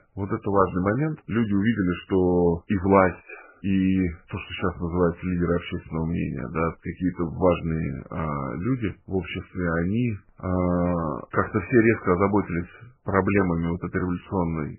Вот это важный момент. Люди увидели, что и власть и то, что сейчас называется лидеры общественного мнения, да, какие-то важные а, люди в обществе, они а, как-то все резко озаботились проблемами вот этой революционной